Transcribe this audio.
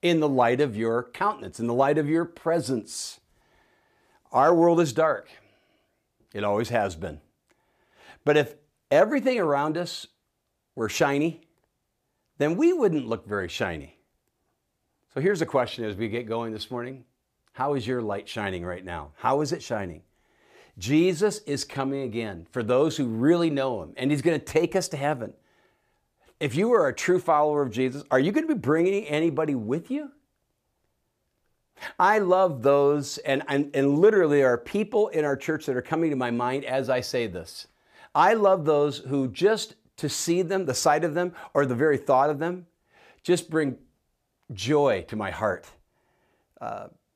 in the light of your countenance, in the light of your presence. Our world is dark. It always has been. But if everything around us were shiny, then we wouldn't look very shiny. So here's a question as we get going this morning. How is your light shining right now? How is it shining? Jesus is coming again for those who really know Him, and He's going to take us to heaven. If you are a true follower of Jesus, are you going to be bringing anybody with you? I love those, and, and, and literally, there are people in our church that are coming to my mind as I say this. I love those who just to see them, the sight of them, or the very thought of them, just bring joy to my heart. Uh,